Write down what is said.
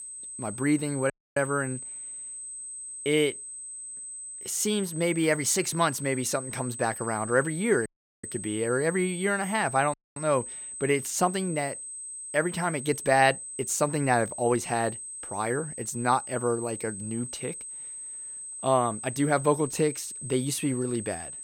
my breathing, whatever, and it seems maybe every six months, maybe something comes back around, or every year, it could be, or every year and a half, I don't know. But it's something that every time it gets bad, it's something that I've always had. Prior, it's not ever like a new tick. Um, I do have vocal ticks. They used to be really bad.